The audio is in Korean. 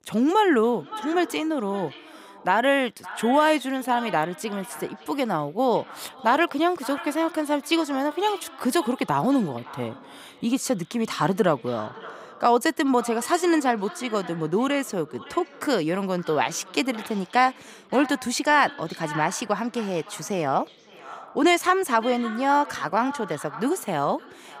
정말로 정말 찐으로 나를 좋아해주는 사람이 나를 찍으면 진짜 이쁘게 나오고 나를 그냥 그저 그렇게 생각하는 사람이 찍어주면 그냥 그저 그렇게 나오는 것같아 이게 진짜 느낌이 다르더라고요. 그러니까 어쨌든 뭐 제가 사진은 잘못 찍어도 뭐 노래 속그 토크 이런 건또 맛있게 들을 테니까 오늘 또두시간 어디 가지 마시고 함께 해주세요. 오늘 3, 4부에는요, 가광초대석 누구세요